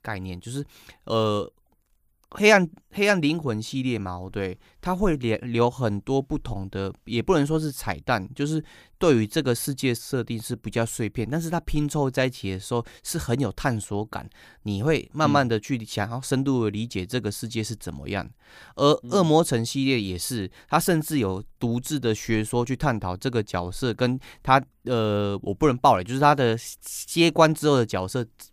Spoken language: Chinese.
概念，就是呃，黑暗。黑暗灵魂系列嘛，对，它会连留很多不同的，也不能说是彩蛋，就是对于这个世界设定是比较碎片，但是它拼凑在一起的时候是很有探索感，你会慢慢的去想要深度的理解这个世界是怎么样。嗯、而恶魔城系列也是，它甚至有独自的学说去探讨这个角色跟他，呃，我不能爆了，就是他的接关之后的角色